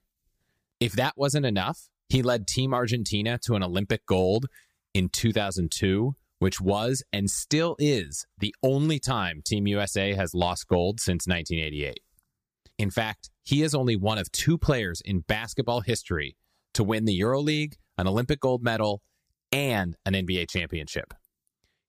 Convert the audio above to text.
If that wasn't enough, he led Team Argentina to an Olympic gold in 2002, which was and still is the only time Team USA has lost gold since 1988. In fact, he is only one of two players in basketball history to win the Euroleague, an Olympic gold medal, and an NBA championship.